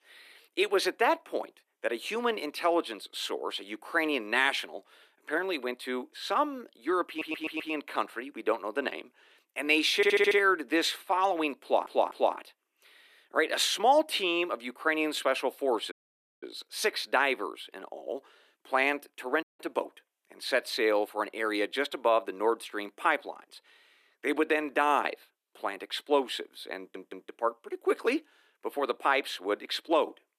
It was at that point that a human intelligence source, a Ukrainian national, apparently went to some European country, we don't know the name, and they shared this following plot. Right? A small team of Ukrainian special forces, six divers in all, planned to rent a boat and set sail for an area just above the Nord Stream pipelines. They would then dive, plant explosives, and depart pretty quickly before the pipes would explode.